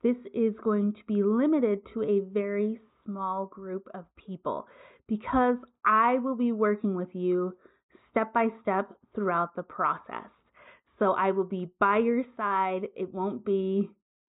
is going to be limited to a very small group of people because I will be working with you step by step throughout the process. So I will be by your side. It won't be